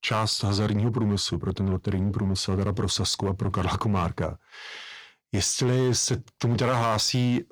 část hazardního průmyslu, pro ten loterijní průmysl, a teda pro Sasku a pro Karla Komárka. Jestli se tomu teda hlásí